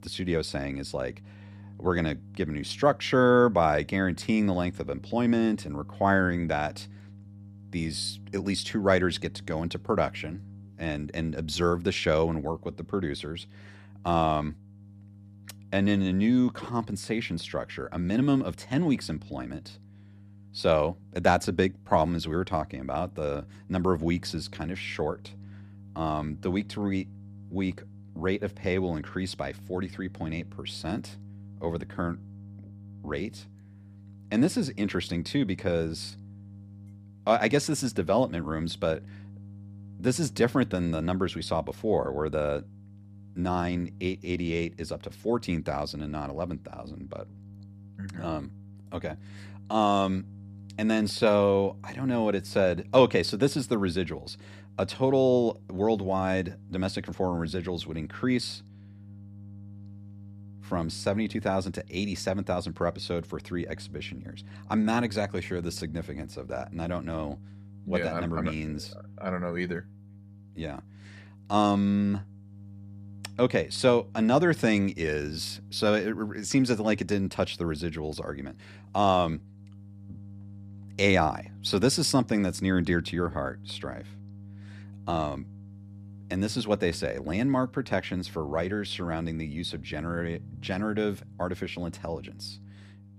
the studio is saying is like we're gonna give a new structure by guaranteeing the length of employment and requiring that these at least two writers get to go into production and, and observe the show and work with the producers. Um, and in a new compensation structure, a minimum of 10 weeks employment, so that's a big problem as we were talking about. The number of weeks is kind of short. Um, the week to week rate of pay will increase by 43.8% over the current rate and this is interesting too because i guess this is development rooms but this is different than the numbers we saw before where the 9888 is up to 14000 and not 11000 but mm-hmm. um, okay um, and then so i don't know what it said oh, okay so this is the residuals a total worldwide domestic conforming residuals would increase from 72,000 to 87,000 per episode for three exhibition years. I'm not exactly sure the significance of that. And I don't know what yeah, that I'm, number I'm a, means. I don't know either. Yeah. Um, okay. So another thing is so it, it seems like it didn't touch the residuals argument. Um, AI. So this is something that's near and dear to your heart, Strife. Um, and this is what they say: landmark protections for writers surrounding the use of genera- generative artificial intelligence